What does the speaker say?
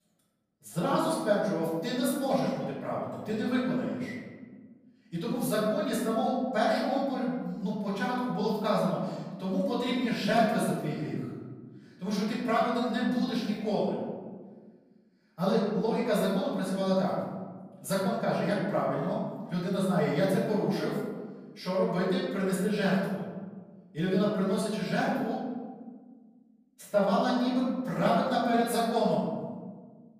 зразу стверджував, ти не зможеш бути праведним, ти не виконаєш. І тому в законі з самого першого ну початку було вказано, тому потрібні жертви за твій гріх, тому що ти праведним не будеш ніколи. Але логіка закону працювала так. Закон каже, як правильно. Людина знає, я це порушив. Що робити? Принеси жертву. І людина, приносячи жертву, ставала, ніби праведна перед законом.